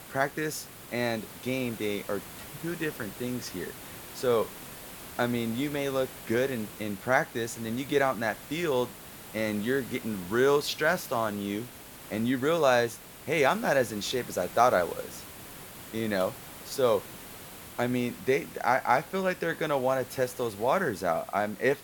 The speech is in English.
practice and game, they are two different things here. So, I mean, you may look good in, in practice, and then you get out in that field and you're getting real stressed on you, and you realize, hey, I'm not as in shape as I thought I was, you know? So, I mean, they. I, I feel like they're gonna want to test those waters out. I'm if